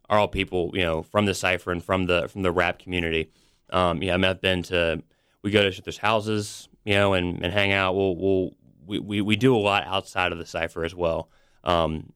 are all people you know from the cipher and from the from the rap community. Um, yeah, you know, I've been to we go to their houses, you know, and, and hang out. We'll, we'll we we do a lot outside of the cipher as well. Um,